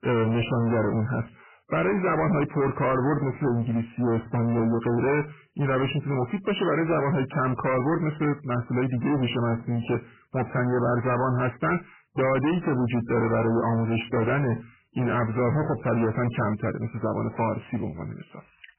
نشانگر اون هست برای پر پرکاربرد مثل انگلیسی و اسپانیایی و غیره این روش میتونه مفید باشه برای زبانهای کم کاربرد مثل های دیگه هوش مصنوعی که مبتنی بر زبان هستند، داده ای که وجود داره برای آموزش دادن این ابزارها خب طبیعتا کمتره مثل زبان فارسی به عنوان مثال